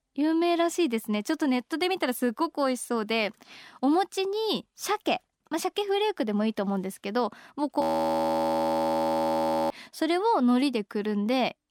有名らしいですねちょっとネットで見たらすっごく美味しそうでお餅に鮭まあ、鮭フレークでもいいと思うんですけど、もうこ、それを海苔でくるんで